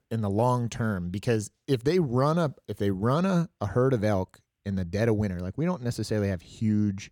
in the long term because if they run up if they run a, a herd of elk in the dead of winter like we don't necessarily have huge